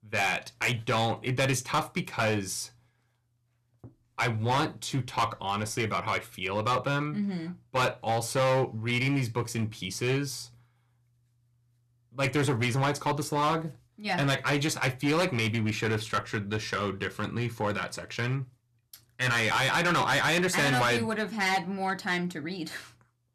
that I don't it, that is tough because I want to talk honestly about how I feel about them, mm-hmm. but also reading these books in pieces. Like there's a reason why it's called the slog. Yeah, and like I just I feel like maybe we should have structured the show differently for that section and I, I, I don't know i, I understand I don't know why if you would have had more time to read